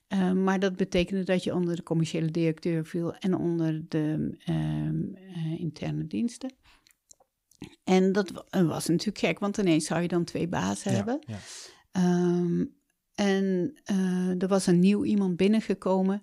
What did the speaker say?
maar dat betekende dat je onder de commerciële directeur viel en onder de uh, uh, interne diensten. En dat was natuurlijk gek, want ineens zou je dan twee bazen ja, hebben. Ja. Um, en uh, er was een nieuw iemand binnengekomen